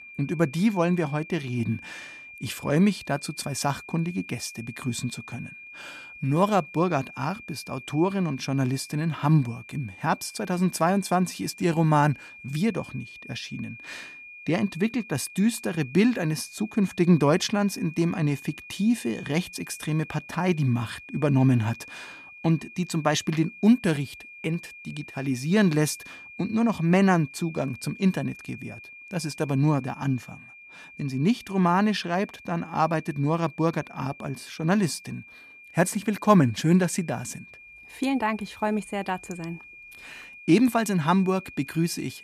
Und über die wollen wir heute reden. Ich freue mich, dazu zwei sachkundige Gäste begrüßen zu können. Nora Burghardt-Arp ist Autorin und Journalistin in Hamburg. Im Herbst 2022 ist ihr Roman Wir doch nicht erschienen. Der entwickelt das düstere Bild eines zukünftigen Deutschlands, in dem eine fiktive rechtsextreme Partei die Macht übernommen hat und die zum Beispiel den Unterricht entdigitalisieren lässt und nur noch Männern Zugang zum Internet gewährt. Das ist aber nur der Anfang. Wenn sie nicht Romane schreibt, dann arbeitet Nora Burgert ab als Journalistin. Herzlich willkommen, schön, dass Sie da sind. Vielen Dank, ich freue mich sehr da zu sein. Ebenfalls in Hamburg begrüße ich